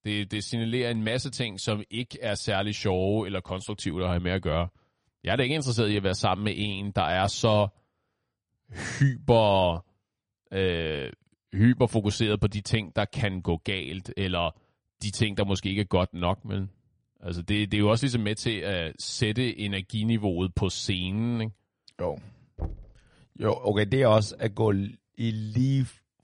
Det, det signalerer en masse ting, som ikke er særlig sjove eller konstruktive at have med at gøre. Jeg er da ikke interesseret i at være sammen med en, der er så hyper øh, fokuseret på de ting, der kan gå galt, eller de ting, der måske ikke er godt nok. Men, altså det, det er jo også ligesom med til at sætte energiniveauet på scenen. Ikke? Jo. Jo, okay. Det er også at gå i lige